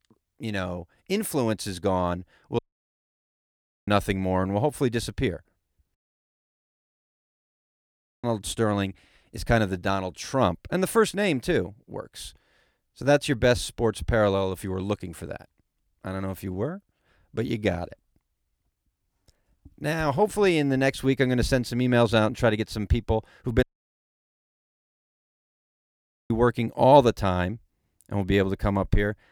you know influence is gone will nothing more and will hopefully disappear Donald Sterling is kind of the Donald Trump and the first name too works so that's your best sports parallel if you were looking for that. I don't know if you were, but you got it. Now, hopefully in the next week, I'm going to send some emails out and try to get some people who've been working all the time and will be able to come up here.